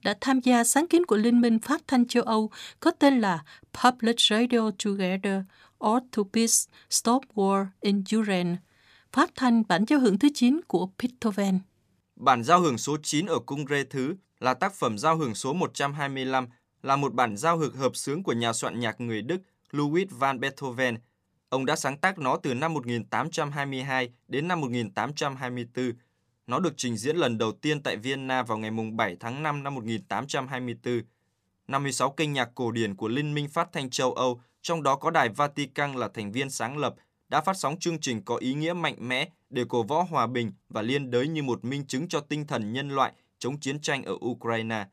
đã tham gia sáng kiến của Liên minh Phát thanh châu Âu có tên là Public Radio Together or to Peace Stop War in Ukraine, phát thanh bản giao hưởng thứ 9 của Beethoven. Bản giao hưởng số 9 ở cung Re Thứ là tác phẩm giao hưởng số 125, là một bản giao hưởng hợp xướng của nhà soạn nhạc người Đức Louis van Beethoven. Ông đã sáng tác nó từ năm 1822 đến năm 1824. Nó được trình diễn lần đầu tiên tại Vienna vào ngày 7 tháng 5 năm 1824. 56 kênh nhạc cổ điển của Liên minh phát thanh châu Âu, trong đó có đài Vatican là thành viên sáng lập, đã phát sóng chương trình có ý nghĩa mạnh mẽ để cổ võ hòa bình và liên đới như một minh chứng cho tinh thần nhân loại chống chiến tranh ở Ukraine.